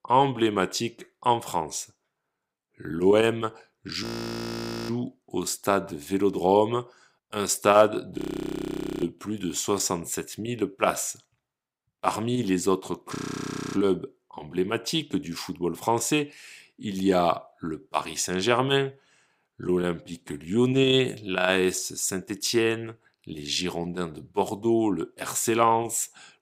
Emblématique en France. L'OM joue au stade Vélodrome, un stade de plus de 67 000 places. Parmi les autres clubs emblématiques du football français, il y a le Paris Saint-Germain, l'Olympique Lyonnais, l'AS Saint-Étienne, les Girondins de Bordeaux, le RC lens